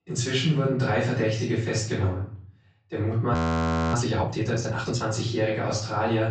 Inzwischen wurden drei Verdächtige festgenommen. Der mutmaßliche Haupttäter ist ein 28-jähriger Australier,